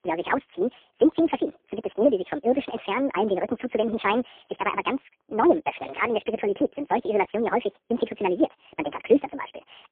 ja, Sich rausziehen sind ziemlich verschieden. So gibt es jene, die sich vom Irdischen entfernen, allem den Rücken zuzuwenden scheinen, sich dabei aber ganz neuem öffnen. Gerade in der Spiritualität sind solche Isolationen ja häufig institutionalisiert. Man denkt an Klöster zum Beispiel.